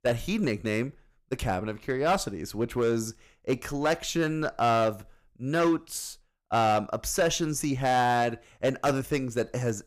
that he nicknamed The Cabinet of Curiosities, which was a collection of notes. Um, obsessions he had, and other things that has